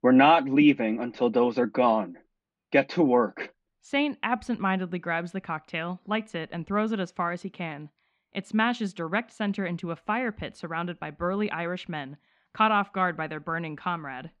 We're not leaving until those are gone. Get to work. Saint absent mindedly grabs the cocktail, lights it, and throws it as far as he can. It smashes direct center into a fire pit surrounded by burly Irish men, caught off guard by their burning comrade.